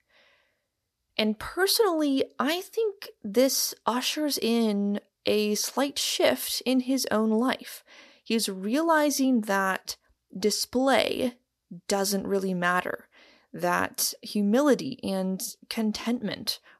and personally i think this ushers in a slight shift in his own life he's realizing that display. Doesn't really matter, that humility and contentment